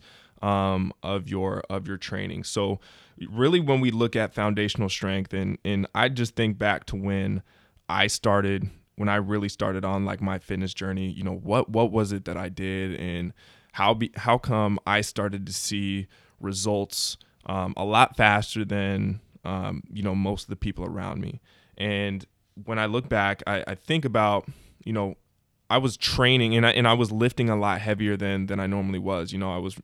um, of your of your training so really when we look at foundational strength and and I just think back to when I started when I really started on like my fitness journey you know what what was it that I did and how be, how come I started to see results um, a lot faster than um, you know most of the people around me, and when I look back, I, I think about you know I was training and I, and I was lifting a lot heavier than, than I normally was. You know I was